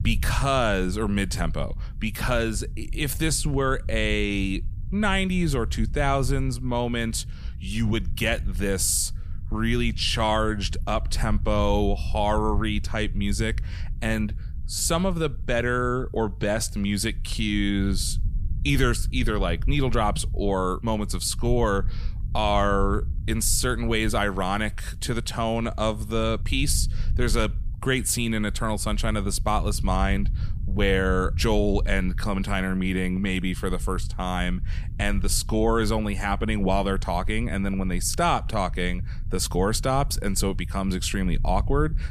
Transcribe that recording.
because or mid tempo because if this were a nineties or two thousands moment, you would get this. Really charged up tempo horror type music and some of the better or best music cues, either, either like needle drops or moments of score are in certain ways ironic to the tone of the piece. There's a. Great scene in Eternal Sunshine of the Spotless Mind where Joel and Clementine are meeting maybe for the first time and the score is only happening while they're talking. And then when they stop talking, the score stops. And so it becomes extremely awkward.